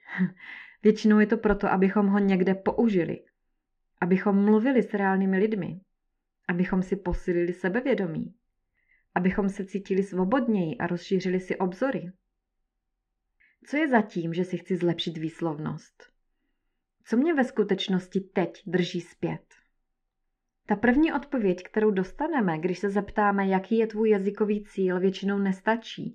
Většinou je to proto, abychom ho někde použili. Abychom mluvili s reálnými lidmi. Abychom si posilili sebevědomí. Abychom se cítili svobodněji a rozšířili si obzory. Co je zatím, že si chci zlepšit výslovnost? Co mě ve skutečnosti teď drží zpět? Ta první odpověď, kterou dostaneme, když se zeptáme, jaký je tvůj jazykový cíl, většinou nestačí.